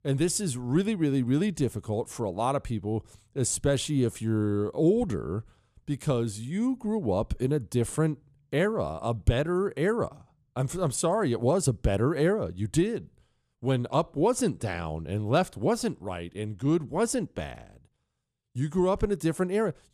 And this is really, really, really difficult for a lot of people, especially if you're older, because you grew up in a different era, a better era. I'm, I'm sorry, it was a better era. You did. When up wasn't down, and left wasn't right, and good wasn't bad, you grew up in a different era.